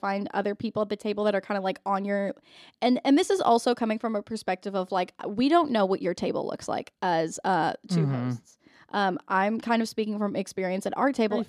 other people at the table that are kind of like on your. And and this is also coming from a perspective of like we don't know what your table looks like as uh, two mm-hmm. hosts. Um, I'm kind of speaking from experience at our table.